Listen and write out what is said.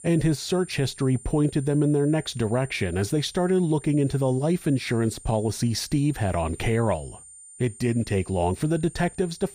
And his search history pointed them in their next direction as they started looking into the life insurance policy Steve had on Carol. It didn't take long for the detectives to